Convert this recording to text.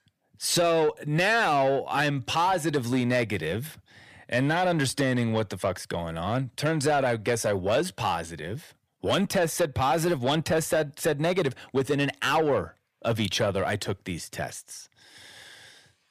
So now I'm positively negative and not understanding what the fuck's going on. Turns out I guess I was positive. One test said positive, one test said said negative within an hour of each other I took these tests.